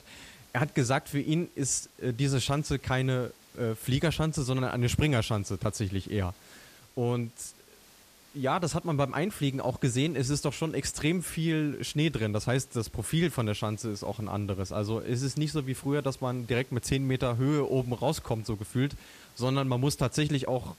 Er hat gesagt, für ihn ist äh, diese Schanze keine äh, Fliegerschanze, sondern eine Springerschanze tatsächlich eher. Und ja das hat man beim einfliegen auch gesehen es ist doch schon extrem viel schnee drin das heißt das profil von der schanze ist auch ein anderes also es ist nicht so wie früher dass man direkt mit zehn meter höhe oben rauskommt so gefühlt sondern man muss tatsächlich auch